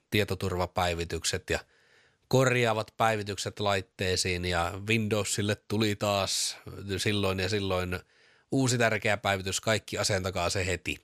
tietoturvapäivitykset ja korjaavat päivitykset laitteisiin ja Windowsille tuli taas silloin ja silloin uusi tärkeä päivitys, kaikki asentakaa se heti.